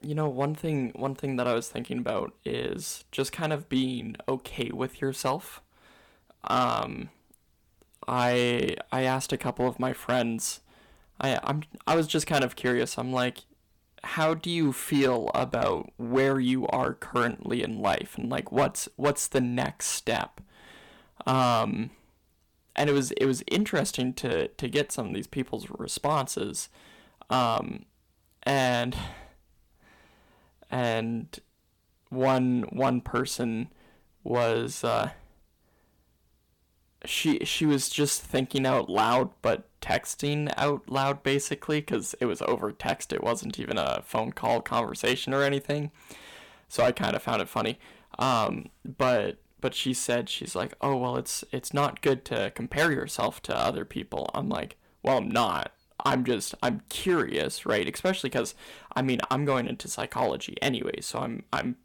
you know, one thing one thing that I was thinking about is just kind of being okay with yourself. Um, I I asked a couple of my friends. I am I was just kind of curious. I'm like, how do you feel about where you are currently in life, and like, what's what's the next step? Um, and it was it was interesting to to get some of these people's responses, um, and and one one person was uh she she was just thinking out loud but texting out loud basically cuz it was over text it wasn't even a phone call conversation or anything so i kind of found it funny um but but she said she's like oh well it's it's not good to compare yourself to other people i'm like well i'm not i'm just i'm curious right especially because i mean i'm going into psychology anyway so i'm i'm